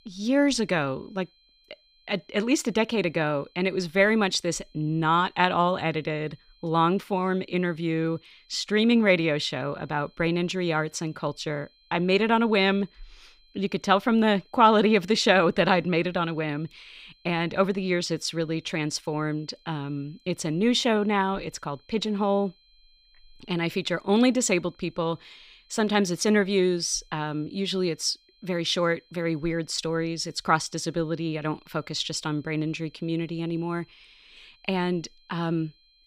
years ago, like at least a decade ago. And it was very much this not at all edited, long form interview streaming radio show about brain injury arts and culture. I made it on a whim you could tell from the quality of the show that i'd made it on a whim and over the years it's really transformed um, it's a new show now it's called pigeonhole and i feature only disabled people sometimes it's interviews um, usually it's very short very weird stories it's cross disability i don't focus just on brain injury community anymore and um,